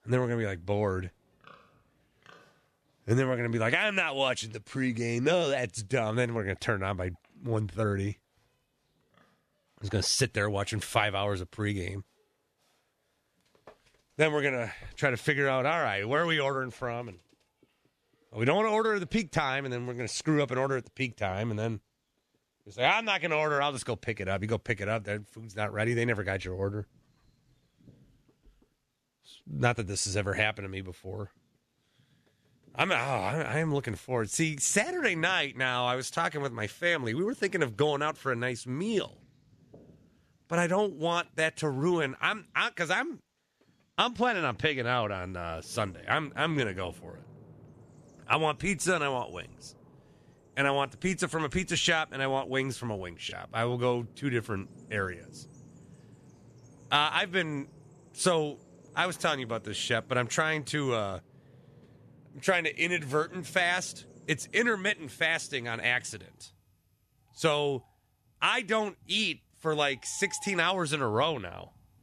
and then we're going to be like bored and then we're going to be like, I'm not watching the pregame. No, oh, that's dumb. And then we're going to turn it on by 1:30. I'm just going to sit there watching five hours of pregame. Then we're going to try to figure out, all right, where are we ordering from? And well, we don't want to order at the peak time. And then we're going to screw up and order at the peak time. And then you say, I'm not going to order. I'll just go pick it up. You go pick it up. The food's not ready. They never got your order. It's not that this has ever happened to me before. I'm. Oh, I am looking forward. See, Saturday night now. I was talking with my family. We were thinking of going out for a nice meal, but I don't want that to ruin. I'm. I because I'm. I'm planning on pigging out on uh, Sunday. I'm. I'm gonna go for it. I want pizza and I want wings, and I want the pizza from a pizza shop and I want wings from a wing shop. I will go two different areas. Uh, I've been. So I was telling you about this chef, but I'm trying to. uh I'm trying to inadvertent fast. It's intermittent fasting on accident. So I don't eat for like 16 hours in a row now